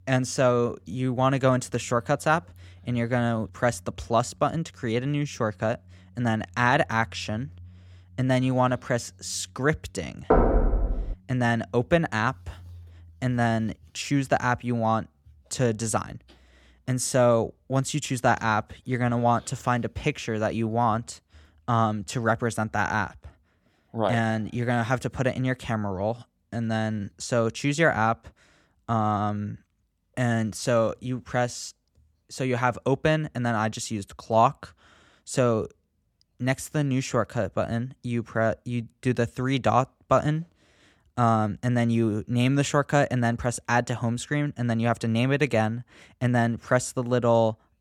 and so you want to go into the shortcuts app and you're going to press the plus button to create a new shortcut and then add action and then you want to press scripting and then open app and then choose the app you want to design. And so once you choose that app, you're gonna want to find a picture that you want um, to represent that app. Right. And you're gonna have to put it in your camera roll. And then so choose your app. Um, and so you press, so you have open, and then I just used clock. So next to the new shortcut button, you press, you do the three dot button. Um, and then you name the shortcut and then press add to home screen. And then you have to name it again and then press the little